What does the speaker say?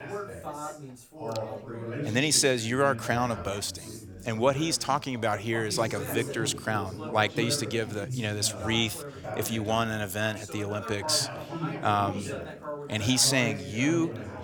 And then he says, "You are our crown of boasting." And what he's talking about here is like a victor's crown, like they used to give the, you know, this wreath if you won an event at the Olympics. Um, and he's saying, "You